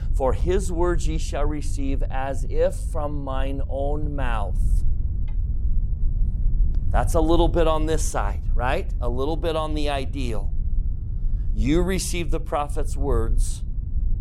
For his words ye shall receive as if from mine own mouth. That's a little bit on this side, right? A little bit on the ideal. You receive the prophet's words